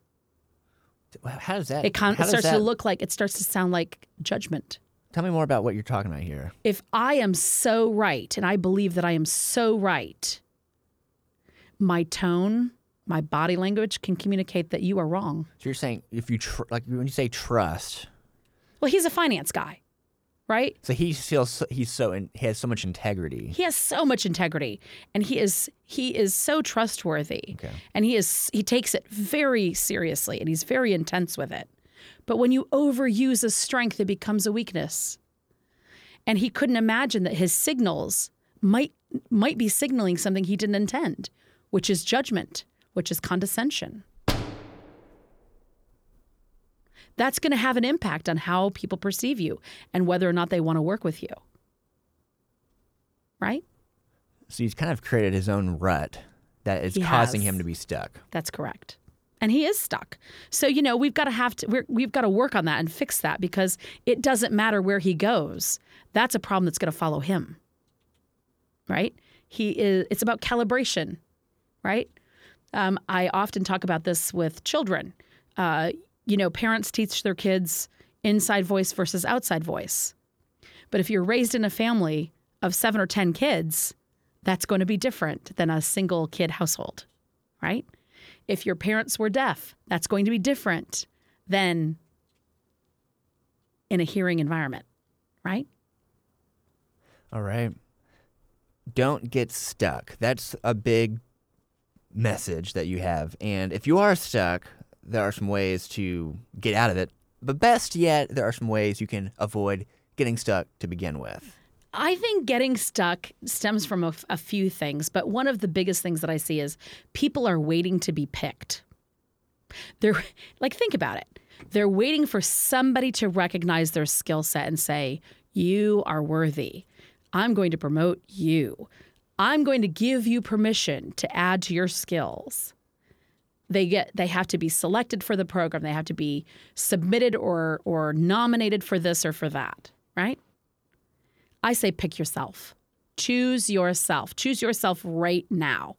How does that? It con- does starts that, to look like it starts to sound like judgment. Tell me more about what you're talking about here. If I am so right, and I believe that I am so right my tone, my body language can communicate that you are wrong. So you're saying if you tr- like when you say trust. Well, he's a finance guy. Right? So he feels so, he's so in, he has so much integrity. He has so much integrity and he is he is so trustworthy. Okay. And he is he takes it very seriously and he's very intense with it. But when you overuse a strength it becomes a weakness. And he couldn't imagine that his signals might might be signaling something he didn't intend which is judgment, which is condescension. That's going to have an impact on how people perceive you and whether or not they want to work with you. Right? So he's kind of created his own rut that is he causing has. him to be stuck. That's correct. And he is stuck. So you know, we've got to have to, we're, we've got to work on that and fix that because it doesn't matter where he goes. That's a problem that's going to follow him. Right? He is it's about calibration right um, i often talk about this with children uh, you know parents teach their kids inside voice versus outside voice but if you're raised in a family of seven or ten kids that's going to be different than a single kid household right if your parents were deaf that's going to be different than in a hearing environment right all right don't get stuck that's a big Message that you have. And if you are stuck, there are some ways to get out of it. But best yet, there are some ways you can avoid getting stuck to begin with. I think getting stuck stems from a, f- a few things. But one of the biggest things that I see is people are waiting to be picked. They're like, think about it. They're waiting for somebody to recognize their skill set and say, You are worthy. I'm going to promote you. I'm going to give you permission to add to your skills. They get they have to be selected for the program. They have to be submitted or or nominated for this or for that, right? I say pick yourself. Choose yourself. Choose yourself right now.